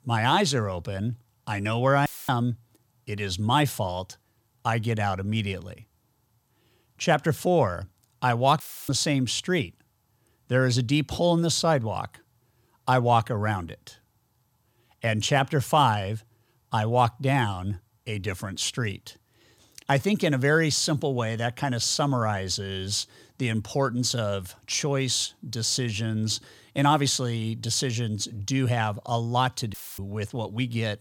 My eyes are open. I know where am. It is my fault. I get out immediately. Chapter 4 I walk the same street. There is a deep hole in the sidewalk. I walk around it. And Chapter 5 I walk down a different street. I think in a very simple way that kind of summarizes the importance of choice decisions and obviously decisions do have a lot to do with what we get